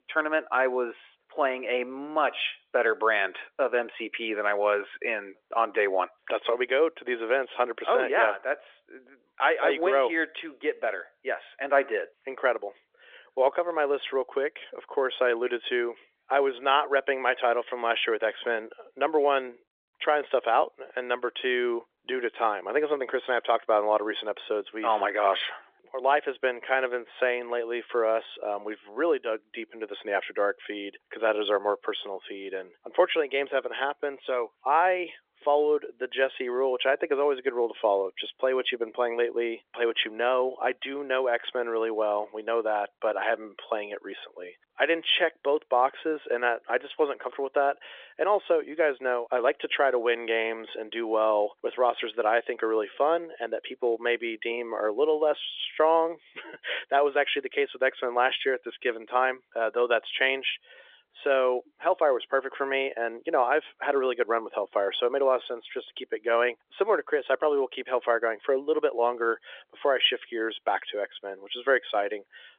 tournament i was playing a much better brand of mcp than i was in on day one that's how we go to these events 100% oh, yeah. yeah that's i, that's I went here to get better yes and i did incredible well i'll cover my list real quick of course i alluded to i was not repping my title from last year with x-men number one trying stuff out and number two due to time i think it's something chris and i have talked about in a lot of recent episodes we oh my gosh our life has been kind of insane lately for us um, we've really dug deep into this in the after dark feed because that is our more personal feed and unfortunately games haven't happened so i Followed the Jesse rule, which I think is always a good rule to follow. Just play what you've been playing lately, play what you know. I do know X Men really well. We know that, but I haven't been playing it recently. I didn't check both boxes and I, I just wasn't comfortable with that. And also, you guys know I like to try to win games and do well with rosters that I think are really fun and that people maybe deem are a little less strong. that was actually the case with X Men last year at this given time, uh, though that's changed. So, Hellfire was perfect for me. And, you know, I've had a really good run with Hellfire. So, it made a lot of sense just to keep it going. Similar to Chris, I probably will keep Hellfire going for a little bit longer before I shift gears back to X Men, which is very exciting.